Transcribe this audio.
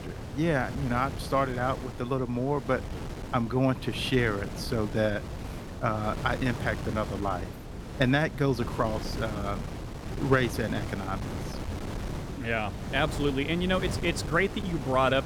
Yeah, you know, I started out with a little more, but I'm going to share it so that uh, I impact another life, and that goes across uh, race and economics. Yeah, absolutely. And you know, it's it's great that you brought